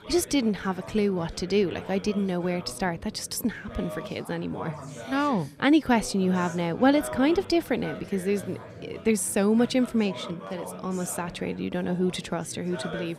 I just didn't have a clue what to do. Like I didn't know where to start. That just doesn't happen for kids anymore. No. Any question you have now? Well, it's kind of different now because there's there's so much information that it's almost saturated. You don't know who to trust or who to